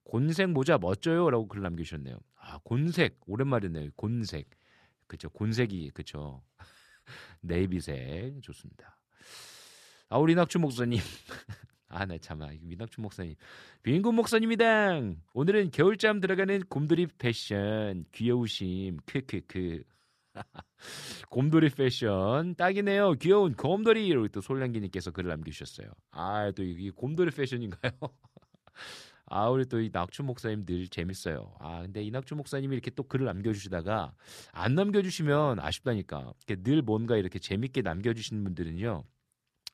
곤색 모자 멋져요라고 글 남기셨네요. 아 곤색 오랜만이네요. 곤색 그렇죠. 곤색이 그렇죠. 네이비색 좋습니다. 아 우리 낙주 목사님. 아, 나 네, 참아. 이낙준 목사님. 빈곤 목사님이다! 오늘은 겨울잠 들어가는 곰돌이 패션. 귀여우심. 크크크. 곰돌이 패션. 딱이네요. 귀여운 곰돌이. 우리 또 솔량기님께서 글을 남기셨어요. 아, 또 이게 곰돌이 패션인가요? 아, 우리 또이낙준목사님늘 재밌어요. 아, 근데 이낙준 목사님이 이렇게 또 글을 남겨주시다가 안 남겨주시면 아쉽다니까. 늘 뭔가 이렇게 재밌게 남겨주시는 분들은요.